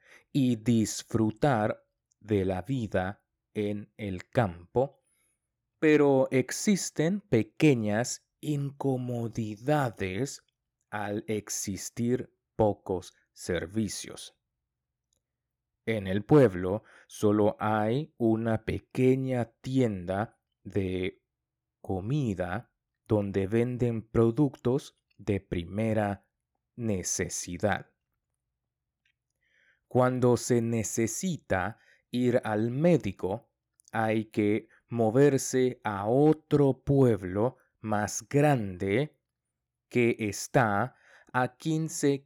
y disfrutar de la vida en el campo. Pero existen pequeñas incomodidades al existir pocos servicios. En el pueblo solo hay una pequeña tienda de comida donde venden productos de primera necesidad. Cuando se necesita ir al médico, hay que moverse a otro pueblo más grande que está a